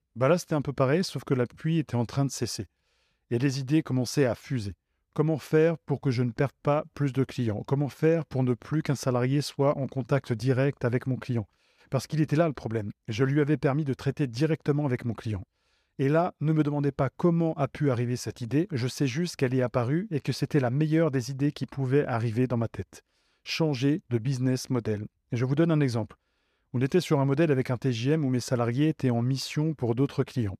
Bah là c'était un peu pareil, sauf que la pluie était en train de cesser. Et les idées commençaient à fuser. Comment faire pour que je ne perde pas plus de clients Comment faire pour ne plus qu'un salarié soit en contact direct avec mon client Parce qu'il était là le problème. Je lui avais permis de traiter directement avec mon client et là ne me demandez pas comment a pu arriver cette idée je sais juste qu'elle est apparue et que c'était la meilleure des idées qui pouvaient arriver dans ma tête changer de business model et je vous donne un exemple on était sur un modèle avec un tgm où mes salariés étaient en mission pour d'autres